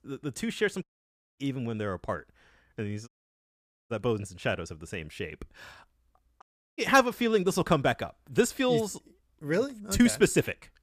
the, the two share some even when they're apart. And he's, uh, that bones and shadows have the same shape. have a feeling this will come back up. This feels you, really too okay. specific.